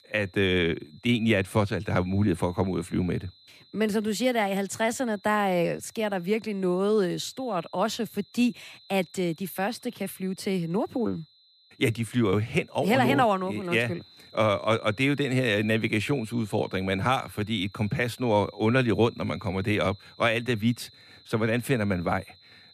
at øh, det egentlig er et fortal, der har mulighed for at komme ud og flyve med det. Men som du siger, der i 50'erne, der øh, sker der virkelig noget øh, stort, også fordi, at øh, de første kan flyve til Nordpolen? Ja, de flyver jo hen over, nord... hen over Nordpolen. Øh, ja. og, og, og det er jo den her navigationsudfordring, man har, fordi et kompas når underligt rundt, når man kommer derop, og alt er hvidt, så hvordan finder man vej?